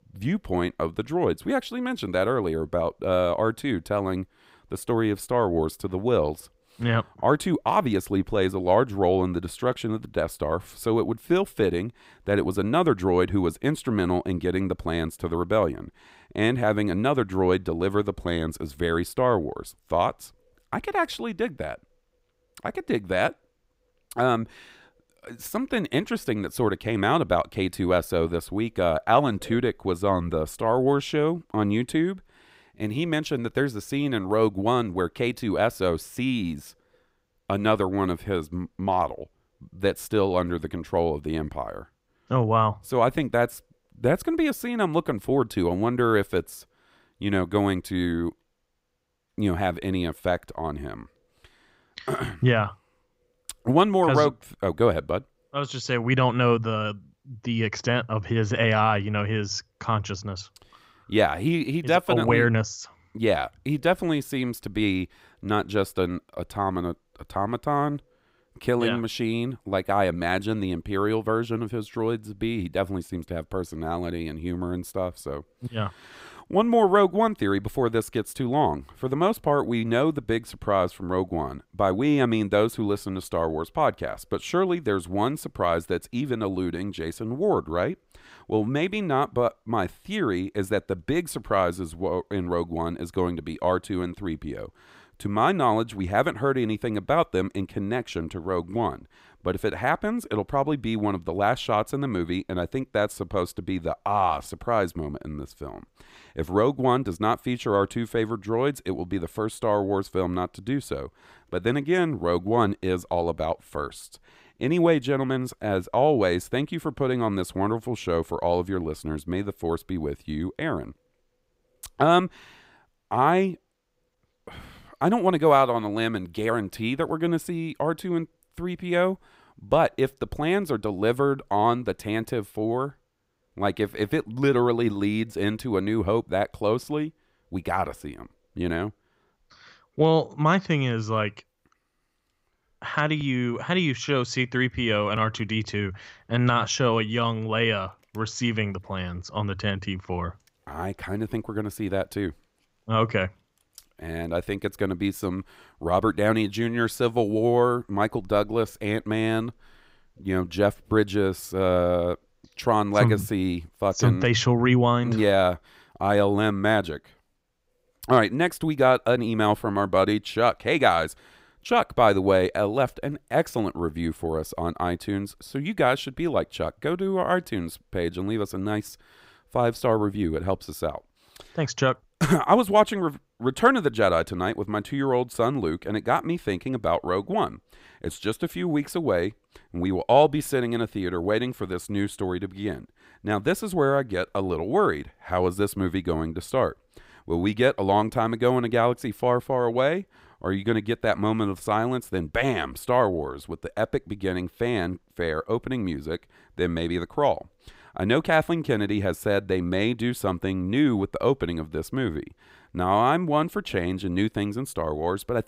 viewpoint of the droids. We actually mentioned that earlier about uh, R2 telling the story of Star Wars to the Wills. Yeah. R2 obviously plays a large role in the destruction of the Death Star, so it would feel fitting that it was another droid who was instrumental in getting the plans to the rebellion and having another droid deliver the plans is very Star Wars. Thoughts? I could actually dig that. I could dig that. Um Something interesting that sort of came out about K2SO this week. Uh, Alan Tudyk was on the Star Wars show on YouTube, and he mentioned that there's a scene in Rogue One where K2SO sees another one of his model that's still under the control of the Empire. Oh wow! So I think that's that's gonna be a scene I'm looking forward to. I wonder if it's you know going to you know have any effect on him. yeah. One more rope. F- oh, go ahead, Bud. I was just saying we don't know the the extent of his AI. You know his consciousness. Yeah, he he his definitely awareness. Yeah, he definitely seems to be not just an, autom- an automaton, killing yeah. machine like I imagine the imperial version of his droids be. He definitely seems to have personality and humor and stuff. So yeah. One more Rogue One theory before this gets too long. For the most part, we know the big surprise from Rogue One. By we, I mean those who listen to Star Wars podcasts. But surely there's one surprise that's even eluding Jason Ward, right? Well, maybe not, but my theory is that the big surprise in Rogue One is going to be R2 and 3PO. To my knowledge, we haven't heard anything about them in connection to Rogue One. But if it happens, it'll probably be one of the last shots in the movie, and I think that's supposed to be the ah surprise moment in this film. If Rogue One does not feature our two favorite droids, it will be the first Star Wars film not to do so. But then again, Rogue One is all about first. Anyway, gentlemen, as always, thank you for putting on this wonderful show for all of your listeners. May the force be with you, Aaron. Um, I. i don't want to go out on a limb and guarantee that we're going to see r2 and 3po but if the plans are delivered on the tantive 4 like if, if it literally leads into a new hope that closely we gotta see them you know. well my thing is like how do you how do you show c3po and r2d2 and not show a young leia receiving the plans on the tantive 4 i kind of think we're going to see that too okay. And I think it's going to be some Robert Downey Jr. Civil War, Michael Douglas Ant Man, you know Jeff Bridges uh, Tron some, Legacy, fucking some facial rewind, yeah, ILM magic. All right, next we got an email from our buddy Chuck. Hey guys, Chuck, by the way, uh, left an excellent review for us on iTunes. So you guys should be like Chuck, go to our iTunes page and leave us a nice five star review. It helps us out. Thanks, Chuck. I was watching. Rev- Return of the Jedi tonight with my two-year-old son Luke, and it got me thinking about Rogue One. It's just a few weeks away, and we will all be sitting in a theater waiting for this new story to begin. Now this is where I get a little worried. How is this movie going to start? Will we get a long time ago in a galaxy far, far away? Or are you gonna get that moment of silence? Then BAM, Star Wars with the epic beginning, fan fair, opening music, then maybe the crawl. I know Kathleen Kennedy has said they may do something new with the opening of this movie. Now, I'm one for change and new things in Star Wars, but I